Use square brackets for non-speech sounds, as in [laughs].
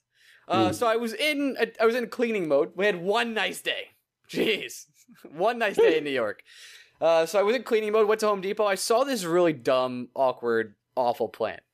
Uh so I was in I was in cleaning mode we had one nice day jeez [laughs] one nice day [laughs] in New York uh, so I was in cleaning mode. Went to Home Depot. I saw this really dumb, awkward, awful plant.